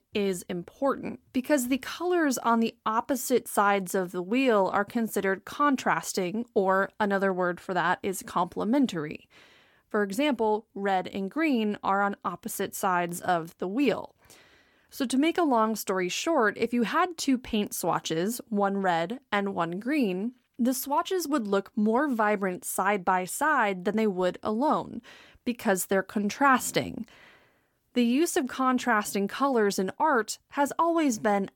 is important because the colors on the opposite sides of the wheel are considered contrasting, or another word for that is complementary. For example, red and green are on opposite sides of the wheel. So, to make a long story short, if you had two paint swatches, one red and one green, the swatches would look more vibrant side by side than they would alone because they're contrasting. The use of contrasting colors in art has always been